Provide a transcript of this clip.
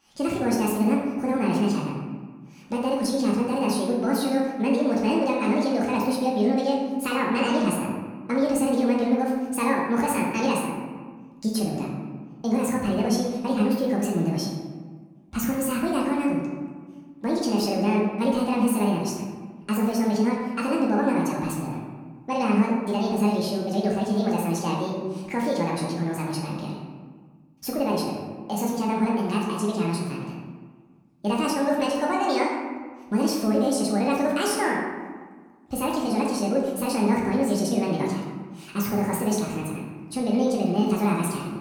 که وقتی باهاش دست میدادم دادم خودم معرفی نکردم بعد در کوچیکی که حتما در دستشویی بود باز شد و من دیگه مطمئن بودم الان که یه دختر از توش بیاد بیرون و بگه سلام من امیر هستم اما یه پسر دیگه اومد بیرون و گفت سلام مخلصم امیر هستم گیت شده بودم انگار از خواب پریده باشی ولی هنوز توی کابوست مونده باشی پس خانم صحبایی در کار نبود. با اینکه کنف شده بودم ولی ته دلم حس بدی نداشتم. از آف وجدان به کنار اقلا به بابام نباید جواب پس می دادم. ولی به هر حال دیدن یه پسر ریشو به جای دختری که هی مجسمش کردی کافیه که آدم رو شکی کنه و زبونشو بند بیاره. سکوت بدی شده بود. احساس می کردم حالم انقدر عجیبه که همشون فهمیدن. یه دفعه اشکان گفت مجید کپال نمیاد؟ مادرش فوری بهش چشقوره رفت و گفت اشکان پسرک که خجالت کشیده بود سرشو انداخت پایین و زیرچشمی به من نگاه کرد از خدا خواسته بهش لبخند زدم چون بدون اینکه بدونه, این بدونه فضا رو عوض کرده بود